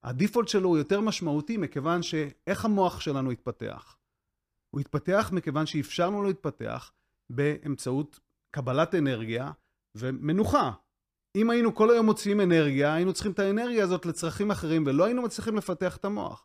הדיפולט שלו הוא יותר משמעותי, מכיוון שאיך המוח שלנו התפתח. הוא התפתח מכיוון שאפשרנו לו להתפתח באמצעות קבלת אנרגיה ומנוחה. אם היינו כל היום מוציאים אנרגיה, היינו צריכים את האנרגיה הזאת לצרכים אחרים, ולא היינו מצליחים לפתח את המוח.